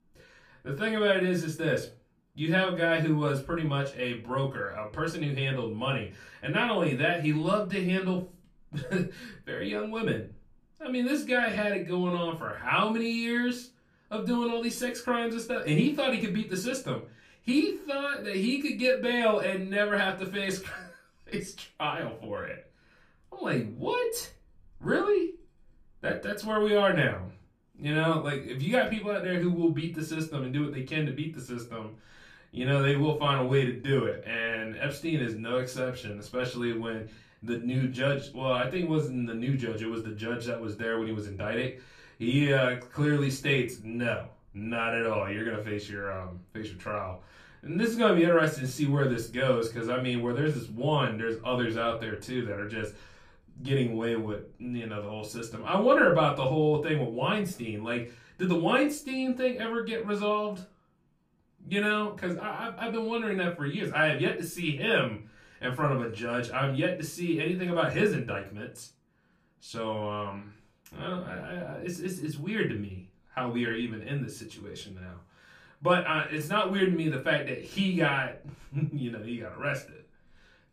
The thing about it is is this. You have a guy who was pretty much a broker, a person who handled money, and not only that, he loved to handle very young women. I mean, this guy had it going on for how many years of doing all these sex crimes and stuff, and he thought he could beat the system. He thought that he could get bail and never have to face face trial for it. I'm like, "What? Really? That, that's where we are now. You know, like if you got people out there who will beat the system and do what they can to beat the system, you know, they will find a way to do it. And Epstein is no exception, especially when the new judge, well, I think it wasn't the new judge, it was the judge that was there when he was indicted. He uh, clearly states, "No, not at all. You're going to face your um face your trial." And this is going to be interesting to see where this goes cuz I mean, where there's this one, there's others out there too that are just Getting away with you know the whole system. I wonder about the whole thing with Weinstein. Like, did the Weinstein thing ever get resolved? You know, because I've I've been wondering that for years. I have yet to see him in front of a judge. I'm yet to see anything about his indictments. So, um, I don't. I, I it's it's it's weird to me how we are even in this situation now. But uh, it's not weird to me the fact that he got you know he got arrested.